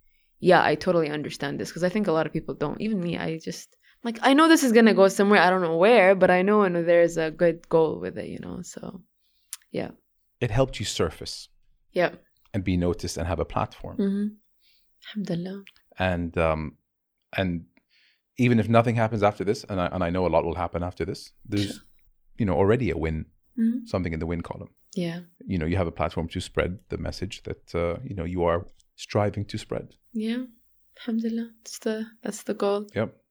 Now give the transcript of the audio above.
yeah i totally understand this because i think a lot of people don't even me i just like i know this is gonna go somewhere i don't know where but i know and there's a good goal with it you know so yeah it helped you surface yeah and be noticed and have a platform mm-hmm. Alhamdulillah. And um, and even if nothing happens after this and I, and I know a lot will happen after this there's you know already a win mm-hmm. something in the win column. Yeah. You know, you have a platform to spread the message that uh, you know you are striving to spread. Yeah. Alhamdulillah. That's the that's the goal. Yep.